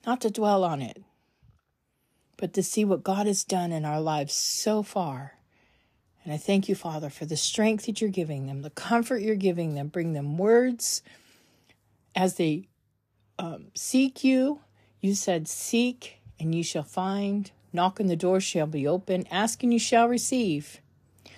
not to dwell on it, but to see what God has done in our lives so far. And I thank you, Father, for the strength that you're giving them, the comfort you're giving them, bring them words as they um, seek you. You said, Seek and you shall find knock on the door shall be open asking you shall receive